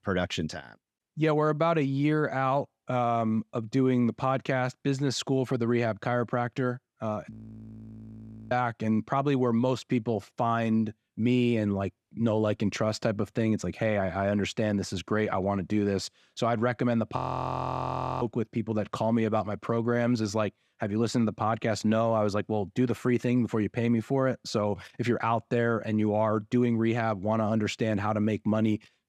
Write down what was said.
production time. Yeah, we're about a year out um of doing the podcast, Business School for the Rehab Chiropractor. Uh it's feedback and probably where most people find me and like. No, like and trust type of thing. It's like, hey, I, I understand this is great. I want to do this. So I'd recommend the podcast. joke with people that call me about my programs, is like, have you listened to the podcast? No. I was like, well, do the free thing before you pay me for it. So if you're out there and you are doing rehab, want to understand how to make money